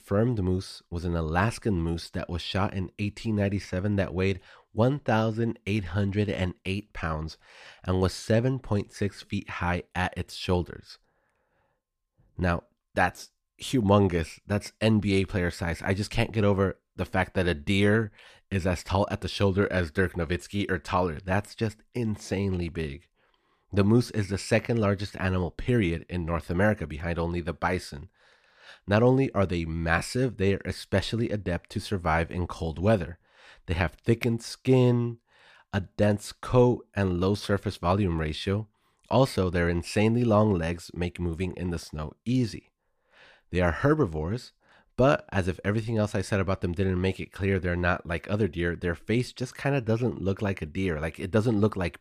moose was an Alaskan moose that was shot in eighteen ninety seven that weighed one thousand eight hundred and eight pounds, and was seven point six feet high at its shoulders. Now that's humongous. That's NBA player size. I just can't get over the fact that a deer is as tall at the shoulder as Dirk Nowitzki or taller. That's just insanely big. The moose is the second largest animal period in North America, behind only the bison. Not only are they massive, they are especially adept to survive in cold weather. They have thickened skin, a dense coat, and low surface volume ratio. Also, their insanely long legs make moving in the snow easy. They are herbivores, but as if everything else I said about them didn't make it clear they're not like other deer, their face just kind of doesn't look like a deer. Like it doesn't look like